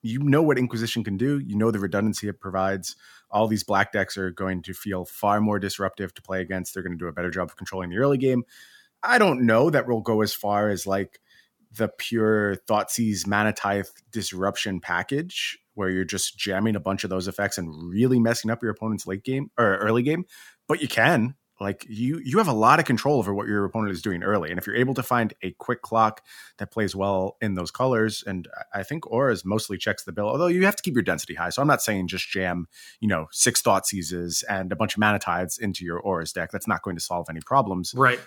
You know what Inquisition can do, you know the redundancy it provides. All these black decks are going to feel far more disruptive to play against. They're going to do a better job of controlling the early game. I don't know that will go as far as like the pure Thoughtseize manatife disruption package where you're just jamming a bunch of those effects and really messing up your opponent's late game or early game, but you can. Like you you have a lot of control over what your opponent is doing early. And if you're able to find a quick clock that plays well in those colors, and I think Auras mostly checks the bill, although you have to keep your density high. So I'm not saying just jam, you know, six thought seizes and a bunch of manitides into your auras deck. That's not going to solve any problems. Right.